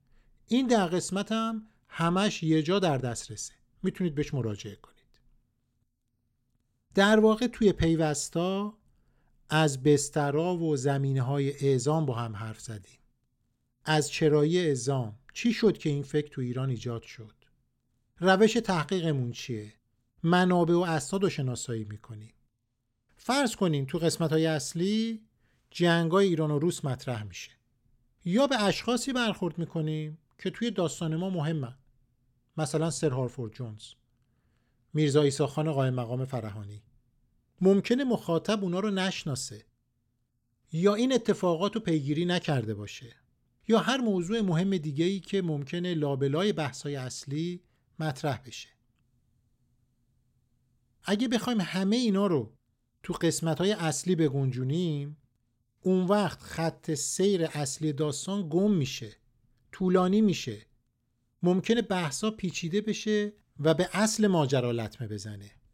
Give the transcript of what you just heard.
این ده قسمت هم همش یه جا در دست رسه میتونید بهش مراجعه کنید در واقع توی پیوستا از بسترا و زمینه های اعزام با هم حرف زدیم از چرایی اعزام چی شد که این فکر تو ایران ایجاد شد روش تحقیقمون چیه منابع و اسنادو رو شناسایی میکنی فرض کنیم تو قسمت های اصلی جنگ های ایران و روس مطرح میشه یا به اشخاصی برخورد میکنیم که توی داستان ما مهمن مثلا سر هارفورد جونز میرزا ایسا خان مقام فرهانی ممکنه مخاطب اونا رو نشناسه یا این اتفاقات رو پیگیری نکرده باشه یا هر موضوع مهم دیگه ای که ممکنه لابلای بحث های اصلی مطرح بشه اگه بخوایم همه اینا رو تو قسمت های اصلی بگنجونیم اون وقت خط سیر اصلی داستان گم میشه طولانی میشه ممکنه بحثا پیچیده بشه و به اصل ماجرا لطمه بزنه